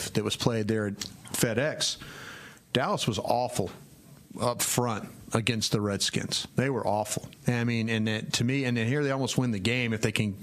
that was played there at FedEx. Dallas was awful up front against the Redskins. They were awful. And I mean, and it, to me, and then here they almost win the game if they can,